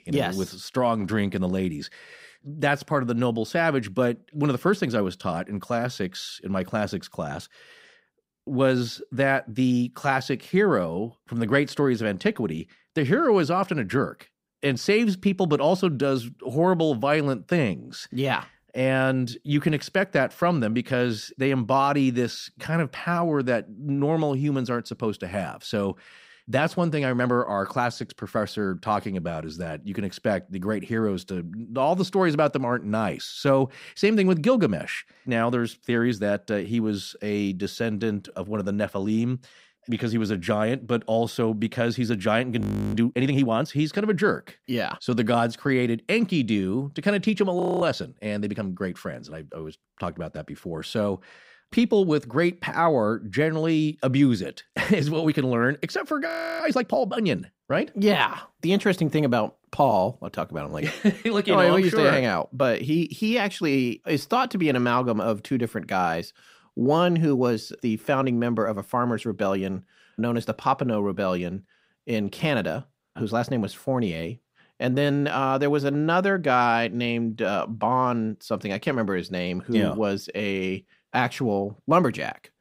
know, yes. with a strong drink and the ladies. That's part of the noble savage. But one of the first things I was taught in classics, in my classics class, was that the classic hero from the great stories of antiquity, the hero is often a jerk and saves people, but also does horrible, violent things. Yeah and you can expect that from them because they embody this kind of power that normal humans aren't supposed to have. So that's one thing I remember our classics professor talking about is that you can expect the great heroes to all the stories about them aren't nice. So same thing with Gilgamesh. Now there's theories that uh, he was a descendant of one of the Nephilim. Because he was a giant, but also because he's a giant and can do anything he wants, he's kind of a jerk yeah so the gods created Enkidu to kind of teach him a lesson and they become great friends and I, I was talked about that before so people with great power generally abuse it is what we can learn except for guys like Paul Bunyan, right? yeah, the interesting thing about Paul, I'll talk about him like you know, oh, I I'm we sure. used to hang out but he he actually is thought to be an amalgam of two different guys. One who was the founding member of a farmers' rebellion known as the Papineau Rebellion in Canada, whose last name was Fournier, and then uh, there was another guy named uh, Bond something I can't remember his name who yeah. was a actual lumberjack,